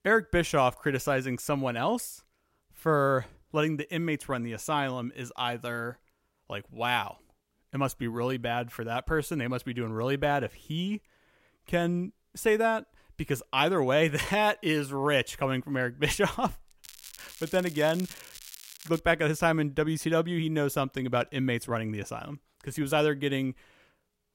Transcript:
eric bischoff criticizing someone else for Letting the inmates run the asylum is either like, wow. It must be really bad for that person. They must be doing really bad if he can say that. Because either way, that is rich coming from Eric Bischoff. but then again, look back at his time in WCW, he knows something about inmates running the asylum. Because he was either getting